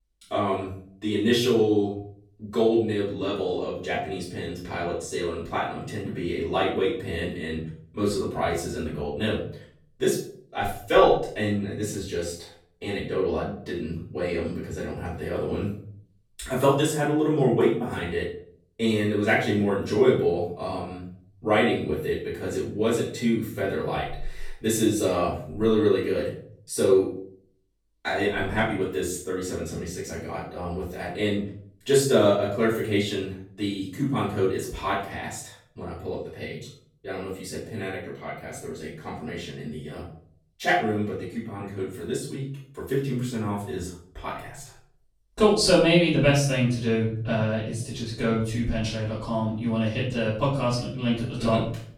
um the initial gold nib level of Japanese pens, Pilot, Sailor, and Platinum tend to be a lightweight pen, and most of the price is in the gold nib. This I felt, and this is just anecdotal i didn't weigh them because i don't have the other one i felt this had a little more weight behind it and it was actually more enjoyable um writing with it because it wasn't too feather light this is uh really really good so i am happy with this 3776 i got um with that and just uh, a clarification the coupon code is podcast when i pull up the page i don't know if you said pen addict or podcast there was a confirmation in the uh Chat room, but the coupon code for this week for fifteen percent off is podcast. Cool. So maybe the best thing to do uh is to just go to penshale You want to hit the podcast li- link at the top.